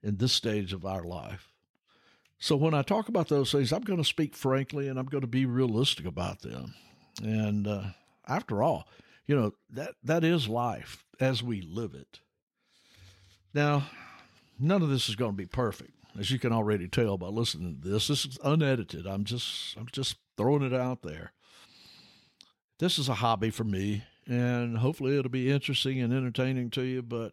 in this stage of our life. So when I talk about those things, I'm going to speak frankly and I'm going to be realistic about them. And uh, after all, you know, that that is life as we live it. Now, none of this is gonna be perfect, as you can already tell by listening to this. This is unedited. I'm just I'm just throwing it out there. This is a hobby for me, and hopefully it'll be interesting and entertaining to you, but